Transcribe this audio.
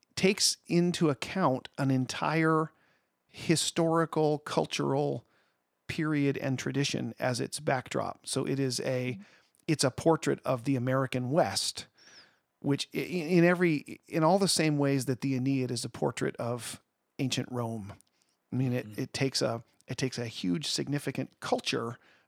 takes into account an entire historical cultural period and tradition as its backdrop so it is a mm-hmm. it's a portrait of the american west which in every in all the same ways that the aeneid is a portrait of ancient rome i mean it, mm-hmm. it takes a it takes a huge significant culture